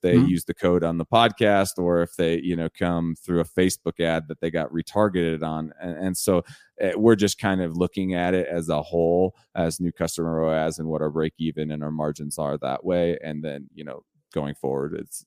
they mm-hmm. use the code on the podcast or if they, you know, come through a Facebook ad that they got retargeted on. And, and so, it, we're just kind of looking at it as a whole, as new customer as and what our break even and our margins are that way. And then, you know, going forward, it's,